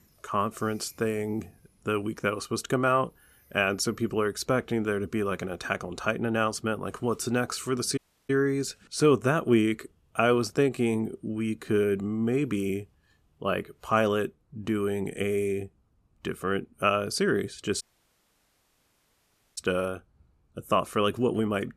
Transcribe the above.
conference thing. The week that was supposed to come out. And so people are expecting there to be like an Attack on Titan announcement, like what's next for the series. So that week, I was thinking we could maybe like pilot doing a different uh, series, just uh, a thought for like what we might